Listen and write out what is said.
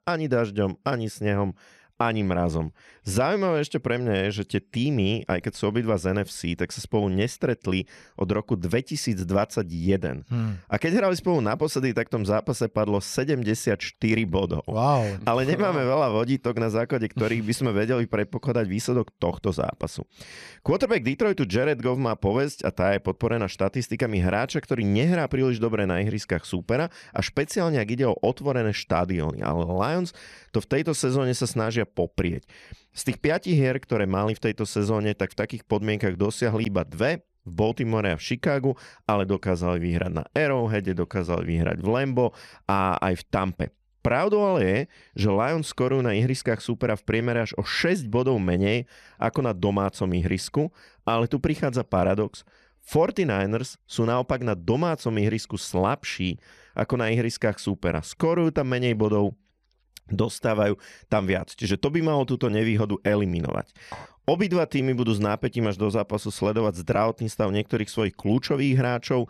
ani dažďom, ani snehom, ani razom. Zaujímavé ešte pre mňa je, že tie týmy, aj keď sú obidva z NFC, tak sa spolu nestretli od roku 2021. Hmm. A keď hrali spolu naposledy, tak v tom zápase padlo 74 bodov. Wow! Ale nemáme wow. veľa vodítok, na základe ktorých by sme vedeli predpokladať výsledok tohto zápasu. Quarterback Detroitu Jared Goff má povesť a tá je podporená štatistikami hráča, ktorý nehrá príliš dobre na ihriskách súpera a špeciálne ak ide o otvorené štadióny. Ale Lions to v tejto sezóne sa snažia poprieť. Z tých piatich hier, ktoré mali v tejto sezóne, tak v takých podmienkach dosiahli iba dve v Baltimore a v Chicagu, ale dokázali vyhrať na Arrowheade, dokázali vyhrať v Lembo a aj v Tampe. Pravdou ale je, že Lions skorujú na ihriskách súpera v priemere až o 6 bodov menej ako na domácom ihrisku, ale tu prichádza paradox. 49ers sú naopak na domácom ihrisku slabší ako na ihriskách súpera. Skorujú tam menej bodov, dostávajú tam viac. Čiže to by malo túto nevýhodu eliminovať. Obidva týmy budú s nápetím až do zápasu sledovať zdravotný stav niektorých svojich kľúčových hráčov.